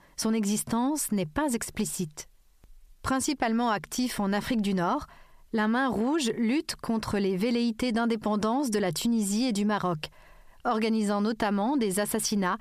son existence n'est pas explicite. Principalement actif en Afrique du Nord, la Main Rouge lutte contre les velléités d'indépendance de la Tunisie et du Maroc, organisant notamment des assassinats